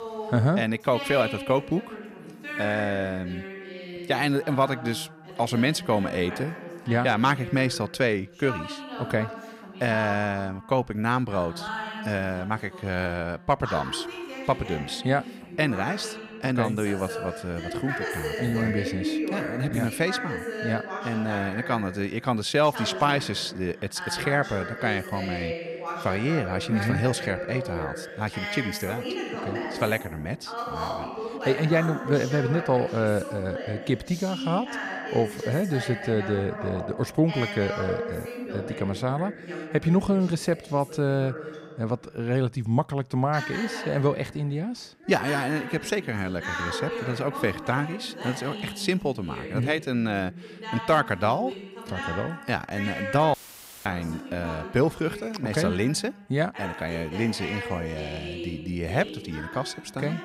en ik kook veel uit dat kookboek uh, ja en, en wat ik dus als er mensen komen eten ja, ja maak ik meestal twee currys oké okay. uh, koop ik naambrood uh, maak ik uh, papperdams papperdums ja en rijst en okay. dan doe je wat, wat, uh, wat groente op tafel. And you're in hè? business. Ja, dan heb je ja. een feestmaal. Ja. En uh, dan kan het je kan dus zelf die spices, de, het, het scherpe, daar kan je gewoon mee variëren. Als je niet mm-hmm. van heel scherp eten haalt, laat je de chillies eruit. Oké. Okay. Het is wel lekkerder met, maar. Hé, uh, hey, en jij noemt, we, we hebben net al uh, uh, kip tikka gehad. Of uh, hè, dus het, uh, de, de, de oorspronkelijke uh, uh, tikka masala. Heb je nog een recept wat. Uh, wat relatief makkelijk te maken is en wel echt India's. Ja, ja en ik heb zeker een heel lekker recept. Dat is ook vegetarisch. En dat is ook echt simpel te maken. Dat mm-hmm. heet een tarkadal. Uh, een tarkadal? Dal. Ja, en uh, dal, zijn uh, peulvruchten, okay. meestal linzen. Ja. En dan kan je linzen ingooien die, die je hebt of die je in de kast hebt staan. Okay.